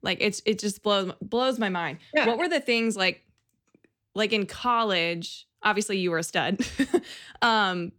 Like it's it just blows blows my mind. Yeah. What were the things like like in college? Obviously you were a stud, um,